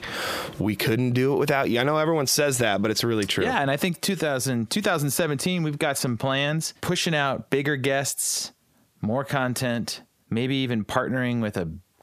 we couldn't do it without you. I know everyone says that, but it's really true. Yeah, and I think 2000 2017 we've got some plans, pushing out bigger guests, more content, maybe even partnering with a